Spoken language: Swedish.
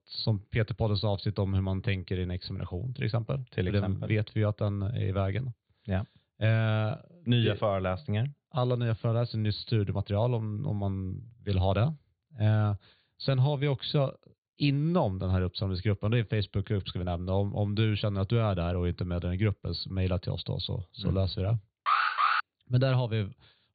som Peter påddes avsikt om hur man tänker i en examination till exempel. Till exempel. Den vet vi ju att den är i vägen. Ja. Eh, nya föreläsningar? Alla nya föreläsningar, nytt studiematerial om, om man vill ha det. Eh, Sen har vi också inom den här uppsamlingsgruppen, det är Facebook nämna. Om, om du känner att du är där och är inte är med den i den gruppen, så mejla till oss då, så, så mm. löser vi det. Men där har vi,